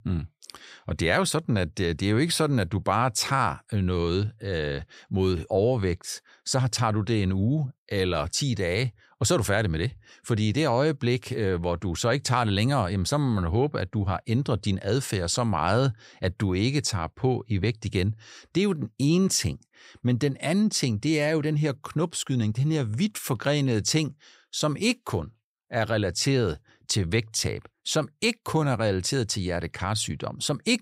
Og det er jo sådan, at det er jo ikke sådan, at du bare tager noget mod overvægt, så tager du det en uge eller ti dage, og så er du færdig med det. Fordi i det øjeblik, hvor du så ikke tager det længere, så må man håbe, at du har ændret din adfærd så meget, at du ikke tager på i vægt igen. Det er jo den ene ting. Men den anden ting, det er jo den her knopskydning, den her vidt forgrenede ting, som ikke kun er relateret til vægttab, som ikke kun er relateret til hjerte som